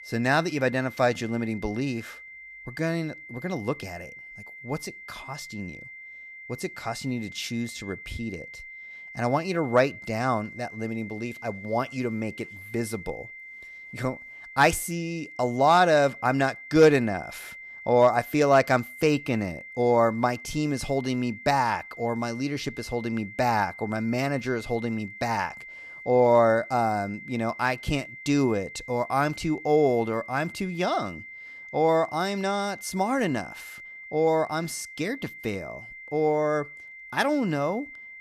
So now that you've identified your limiting belief, we're going to, we're going to look at it. Like, what's it costing you? What's it costing you to choose to repeat it? And I want you to write down that limiting belief. I want you to make it visible. You know, I see a lot of "I'm not good enough," or "I feel like I'm faking it," or "my team is holding me back," or "my leadership is holding me back," or "my manager is holding me back." Or, um, you know, I can't do it, or I'm too old, or I'm too young, or I'm not smart enough, or I'm scared to fail, or I don't know.